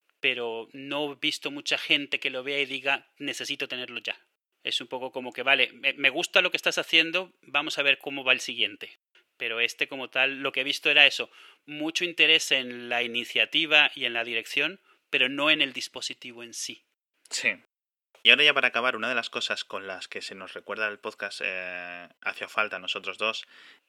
Pero no he visto mucha gente que lo vea y diga, necesito tenerlo ya. Es un poco como que vale, me gusta lo que estás haciendo, vamos a ver cómo va el siguiente. Pero este, como tal, lo que he visto era eso: mucho interés en la iniciativa y en la dirección, pero no en el dispositivo en sí. Sí. Y ahora, ya para acabar, una de las cosas con las que se nos recuerda el podcast, eh, hacía falta nosotros dos,